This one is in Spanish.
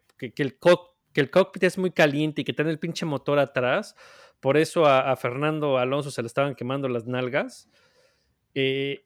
que, que el co- que el cockpit es muy caliente y que tiene el pinche motor atrás, por eso a, a Fernando Alonso se le estaban quemando las nalgas. Eh,